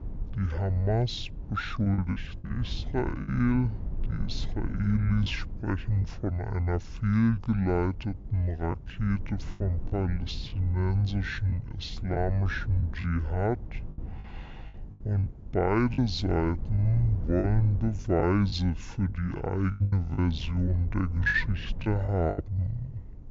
Die Hamas beschuldigt Israel, die Israelis sprechen von einer fehlgeleiteten Rakete vom palästinensischen islamischen Dschihad und beide Seiten wollen Beweise für die eigene Version der Geschichte haben.